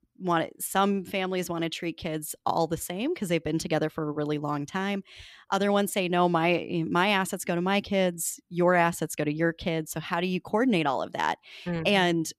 want some families want to treat kids all the same because they've been together for a really long time other ones say no my my assets go to my kids your assets go to your kids so how do you coordinate all of that mm-hmm. and